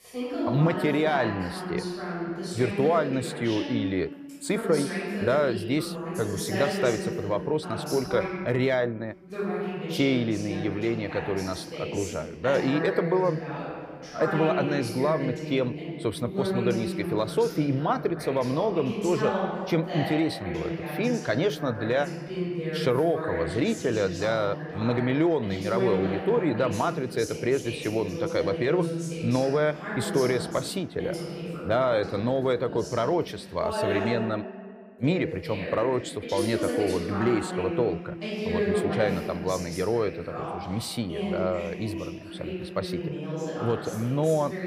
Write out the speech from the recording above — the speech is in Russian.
материальности виртуальностью или цифрой, да, здесь как бы, всегда ставится под вопрос, насколько реальны те или иные явления, которые нас окружают. Да. И это, было, это была одна из главных тем, собственно, постмодернистской философии. И Матрица во многом тоже, чем интересен был этот фильм, конечно, для широкого зрителя, для многомиллионной мировой аудитории, да, Матрица это прежде всего ну, такая, во-первых, новая история спасителя да, это новое такое пророчество о современном мире, причем пророчество вполне такого библейского толка. Вот не случайно там главный герой, это такой тоже мессия, да, избранный абсолютно спаситель. Вот, но